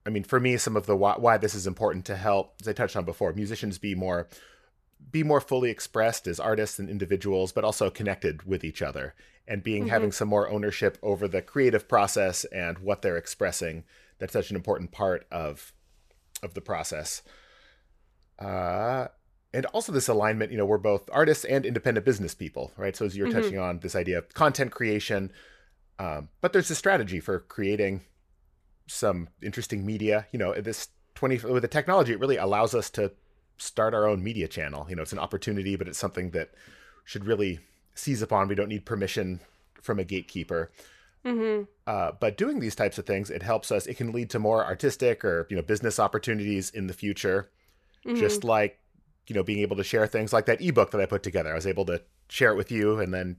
I mean, for me some of the why, why this is important to help, as I touched on before, musicians be more be more fully expressed as artists and individuals, but also connected with each other and being mm-hmm. having some more ownership over the creative process and what they're expressing that's such an important part of of the process. Uh and also, this alignment, you know, we're both artists and independent business people, right? So, as you're mm-hmm. touching on this idea of content creation, um, but there's a strategy for creating some interesting media. You know, this twenty with the technology, it really allows us to start our own media channel. You know, it's an opportunity, but it's something that should really seize upon. We don't need permission from a gatekeeper. Mm-hmm. Uh, but doing these types of things, it helps us. It can lead to more artistic or, you know, business opportunities in the future, mm-hmm. just like, you know being able to share things like that ebook that i put together i was able to share it with you and then